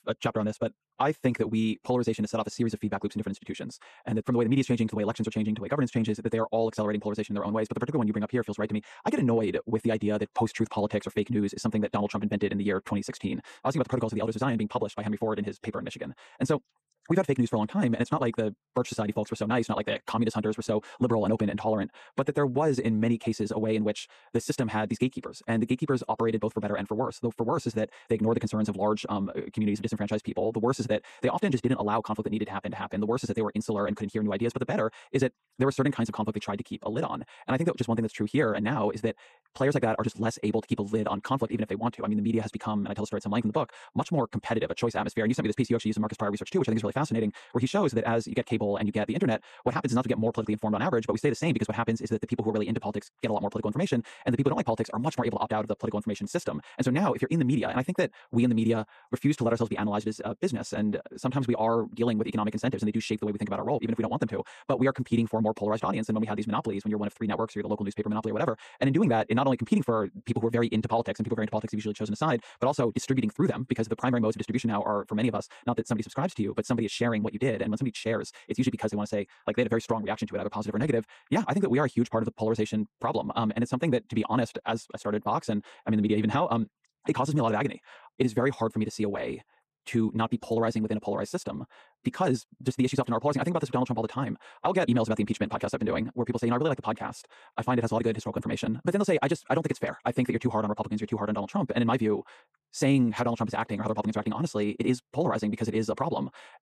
a chapter on this but I think that we polarization has set off a series of feedback loops in different institutions and that from the way the media is changing to the way elections are changing to the way governance changes, that they are all accelerating polarization in their own ways. But the particular one you bring up here feels right to me. I get annoyed with the idea that post truth politics or fake news is something that Donald Trump invented in the year 2016. I was thinking about the Protocols of the Elders of Zion being published by Henry Ford in his paper in Michigan. And so we've had fake news for a long time, and it's not like the Birch Society folks were so nice. Not like the communist hunters were so liberal and open and tolerant, but that there was in many cases a way in which the system had these gatekeepers, and the gatekeepers operated both for better and for worse. Though for worse is that they ignored the concerns of large um, communities of disenfranchised people. The worse is that they often just didn't allow conflict that needed to happen to happen. The worse is that they were insular and couldn't hear new ideas. But the better is that. There were certain kinds of conflict they tried to keep a lid on. And I think that just one thing that's true here and now is that players like that are just less able to keep a lid on conflict, even if they want to. I mean, the media has become, and I tell the story at some length in the book, much more competitive, a choice atmosphere. And you sent me this piece. You actually used a Marcus Pryor research too, which I think is really fascinating, where he shows that as you get cable and you get the internet. What happens is not that we get more politically informed on average, but we stay the same because what happens is that the people who are really into politics get a lot more political information. and the people who don't like politics are much more able to opt out of the political information system. And so now, if you're in the media, and I think that we in the media, refuse to let ourselves be analyzed as a business, and sometimes we are dealing with economic incentives, and they do shape the way we think about our role, even if we don't want them to. but we are competing for a more polarized audience, and when we had these monopolies, when you're one of three networks, or you're the local newspaper monopoly or whatever, and in doing that, in not only competing for people who are very into politics, and people who are very into politics have usually chosen a side, but also distributing through them, because the primary modes of distribution now are, for many of us, not that somebody subscribes, to you, but somebody is sharing what you did. And when somebody shares, it's usually because they want to say, like they had a very strong reaction to it, either positive or negative. Yeah, I think that we are a huge part of the polarization problem. Um, and it's something that, to be honest, as I started Vox and I mean the media even now, um, it causes me a lot of agony. It is very hard for me to see a way to not be polarizing within a polarized system. Because just the issues often are polarizing. I think about this with Donald Trump all the time. I'll get emails about the impeachment podcast I've been doing, where people say, you know, I really like the podcast. I find it has a lot of good historical information. But then they'll say, I just I don't think it's fair. I think that you're too hard on Republicans. You're too hard on Donald Trump. And in my view, saying how Donald Trump is acting or how the Republicans are acting, honestly, it is polarizing because it is a problem.